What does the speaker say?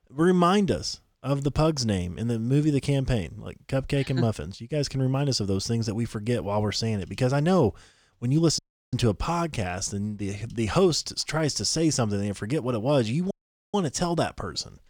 remind us. Of the pug's name in the movie, the campaign like cupcake and muffins. You guys can remind us of those things that we forget while we're saying it. Because I know when you listen to a podcast and the the host tries to say something and forget what it was, you want to tell that person.